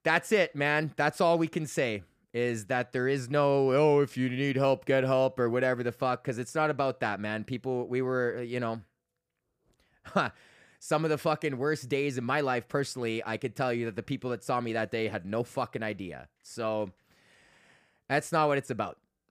that's it man that's all we can say is that there is no oh if you need help get help or whatever the fuck because it's not about that man people we were you know huh. some of the fucking worst days in my life personally i could tell you that the people that saw me that day had no fucking idea so that's not what it's about